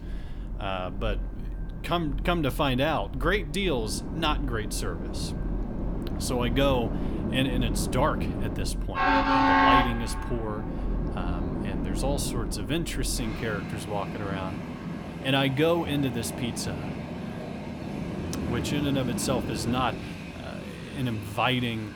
Uh, but come, come to find out, great deals, not great service. So I go, and, and it's dark at this point, and, and the lighting is poor, um, and there's all sorts of interesting characters walking around. And I go into this pizza hut, which in and of itself is not uh, an inviting